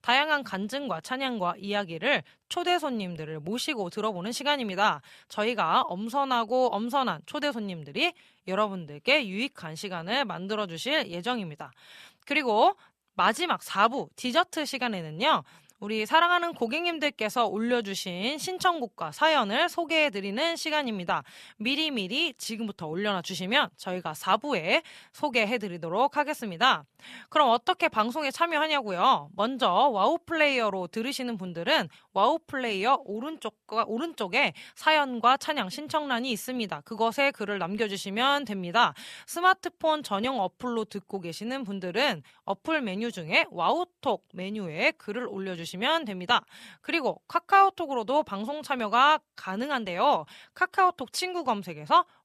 다양한 간증과 찬양과 이야기를 초대 손님들을 모시고 들어보는 시간입니다. 저희가 엄선하고 엄선한 초대 손님들이 여러분들께 유익한 시간을 만들어 주실 예정입니다. 그리고 마지막 4부 디저트 시간에는요. 우리 사랑하는 고객님들께서 올려주신 신청곡과 사연을 소개해 드리는 시간입니다. 미리미리 지금부터 올려놔 주시면 저희가 4부에 소개해 드리도록 하겠습니다. 그럼 어떻게 방송에 참여하냐고요. 먼저 와우 플레이어로 들으시는 분들은 와우 플레이어 오른쪽과 오른쪽에 사연과 찬양 신청란이 있습니다. 그것에 글을 남겨주시면 됩니다. 스마트폰 전용 어플로 듣고 계시는 분들은 어플 메뉴 중에 와우톡 메뉴에 글을 올려주시면 됩니다. 그리고 카카오톡으로도 방송 참여가 가능한데요. 카카오톡 친구 검색에서